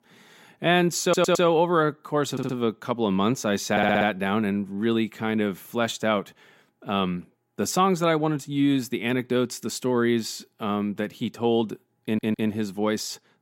And so, over a course of a couple of months, I sat down and really kind of fleshed out um, the songs that I wanted to use, the anecdotes, the stories um, that he told in his voice